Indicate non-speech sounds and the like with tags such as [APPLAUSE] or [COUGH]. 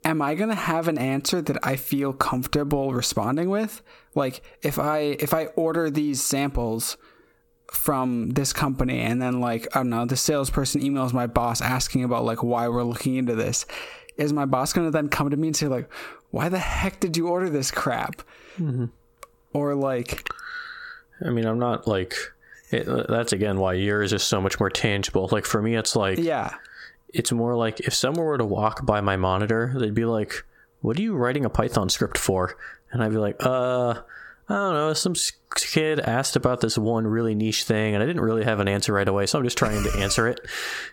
am I gonna have an answer that I feel comfortable responding with? Like if I if I order these samples from this company and then like, I don't know, the salesperson emails my boss asking about like why we're looking into this, is my boss gonna then come to me and say, like, why the heck did you order this crap? Mm-hmm. or like, i mean, i'm not like, it, that's again why yours is so much more tangible. like for me, it's like, yeah, it's more like if someone were to walk by my monitor, they'd be like, what are you writing a python script for? and i'd be like, uh, i don't know. some sk- kid asked about this one really niche thing, and i didn't really have an answer right away, so i'm just trying [LAUGHS] to answer it,